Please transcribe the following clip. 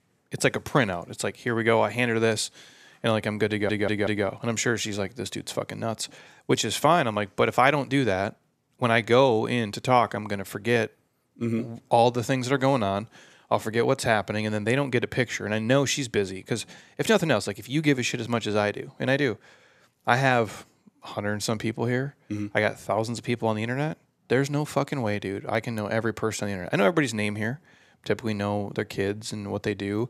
It's like a printout. It's like here we go. I hand her this. And like I'm good to go, and I'm sure she's like this dude's fucking nuts, which is fine. I'm like, but if I don't do that, when I go in to talk, I'm gonna forget mm-hmm. all the things that are going on. I'll forget what's happening, and then they don't get a picture. And I know she's busy because if nothing else, like if you give a shit as much as I do, and I do, I have a hundred and some people here. Mm-hmm. I got thousands of people on the internet. There's no fucking way, dude. I can know every person on the internet. I know everybody's name here. I typically know their kids and what they do.